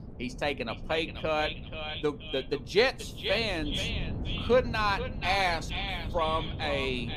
he's taking a pay cut the the, the jets fans could not ask from a